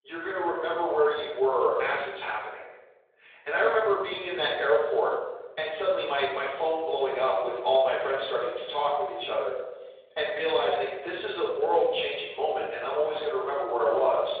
you're gonna remember where you were as it's happening and I remember being in that airport and suddenly my my phone blowing up with all my friends starting to talk with each other and realizing this is a world-changing moment and I'm always going to remember where I was